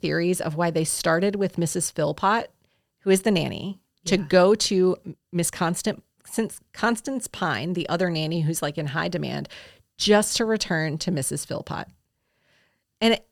of why they started with mrs philpot who is the nanny yeah. to go to miss constant since constance pine the other nanny who's like in high demand just to return to mrs philpot and